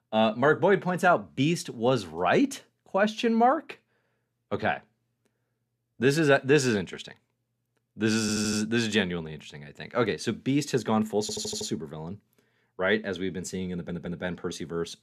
Uh, mark Boyd points out Beast was right question mark okay. This is this is interesting. This is this is genuinely interesting. I think. Okay, so Beast has gone full supervillain, right? As we've been seeing in the Ben Percy verse